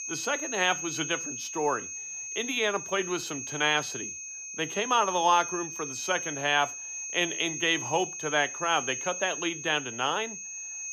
The second half was a different story. Indiana played with some tenacity. They came out of the locker room for the second half and and gave hope to that crowd. They cut that lead down to nine,